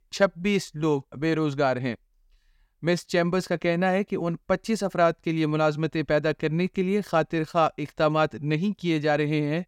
چھبیس لوگ بے روزگار ہیں مس چیمبرز کا کہنا ہے کہ ان پچیس افراد کے لیے ملازمتیں پیدا کرنے کے لیے خاطر خواہ اقدامات نہیں کیے جا رہے ہیں